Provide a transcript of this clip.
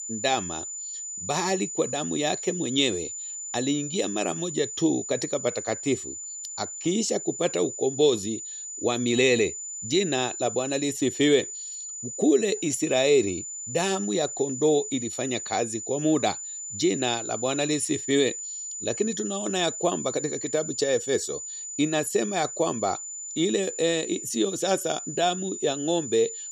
ndama bali kwa damu yake mwenyewe aliingia mara moja tu katika matakatifu akiisha kupata ukombozi wa milele jina la bwana lisifiwe kule israeli damu ya kondoo ilifanya kazi kwa muda jina la bwana lisifiwe lakini tunaona ya kwamba katika kitabu cha efeso inasema ya kwamba ile e, siyo sasa damu ya ng'ombe